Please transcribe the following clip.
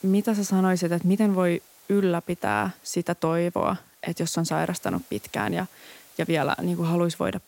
mitä sä sanoisit, että miten voi ylläpitää sitä toivoa, että jos on sairastanut pitkään ja, ja vielä niin kuin haluaisi voida